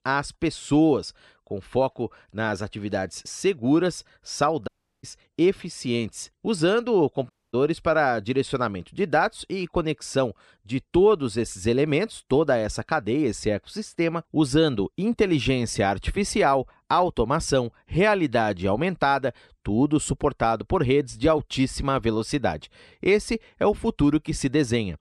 as pessoas. Com foco nas atividades seguras, saudáveis, eficientes, usando computadores para direcionamento de dados e conexão de todos esses elementos, toda essa cadeia, esse ecossistema, usando inteligência artificial. Automação, realidade aumentada, tudo suportado por redes de altíssima velocidade. Esse é o futuro que se desenha.